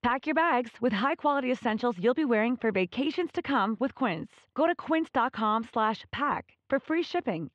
pack your bags with high quality essentials you'll be wearing for vacations to come with quince go to quince.com slash pack for free shipping